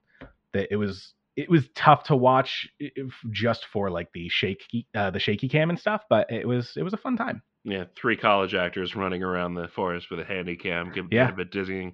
that it was, it was tough to watch if just for like the shaky, uh, the shaky cam and stuff, but it was, it was a fun time. Yeah. Three college actors running around the forest with a handy cam. Yeah. A bit dizzying.